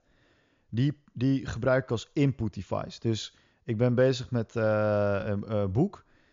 Die, die gebruik ik als input device. Dus ik ben bezig met uh, een, een boek